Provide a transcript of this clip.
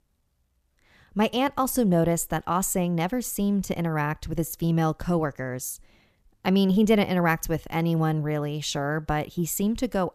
My aunt also noticed that Ah never seemed to interact with his female coworkers. I mean he didn't interact with anyone really, sure, but he seemed to go